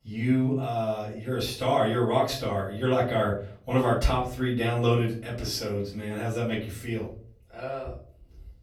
You uh, you're a star. You're a rock star. You're like our one of our top three downloaded episodes, man. How does that make you feel? Uh,